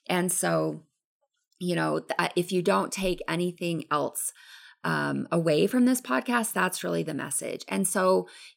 And so, you know, if you don't take anything else um, away from this podcast, that's really the message. And so,